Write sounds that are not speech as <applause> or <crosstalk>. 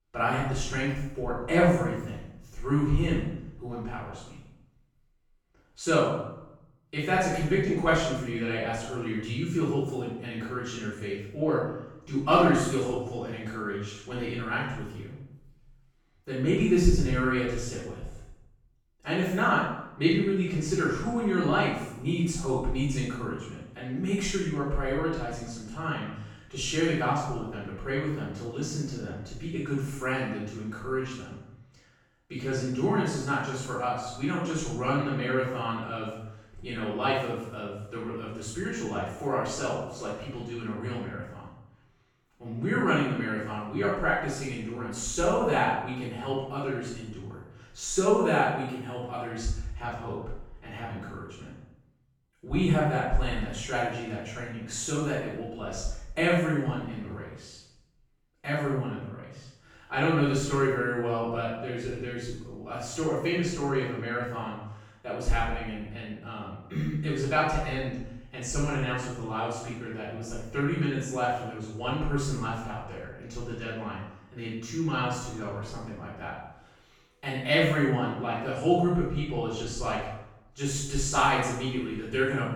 but i have the strength for everything through him who empowers me so if that's a convicting question for you that i asked earlier do you feel hopeful and encouraged in your faith or do others feel hopeful and encouraged when they interact with you then maybe this is an area to sit with. And if not, maybe really consider who in your life needs hope, needs encouragement and make sure you are prioritizing some time to share the gospel with them, to pray with them, to listen to them, to be a good friend and to encourage them. Because endurance is not just for us. We don't just run the marathon of, you know, life of of the of the spiritual life for ourselves like people do in a real marathon. When we're running the marathon, we are practicing endurance so that we can help others endure, so that we can help others have hope and have encouragement. We have that plan, that strategy, that training, so that it will bless everyone in the race, everyone in the race. I don't know the story very well, but there's there's a story, a famous story of a marathon that was happening, and and um, <clears throat> it was about to end. And someone announced over the loudspeaker that it was like 30 minutes left, and there was one person left out there until the deadline, and they had two miles to go, or something like that. And everyone, like the whole group of people, is just like, just decides immediately that they're gonna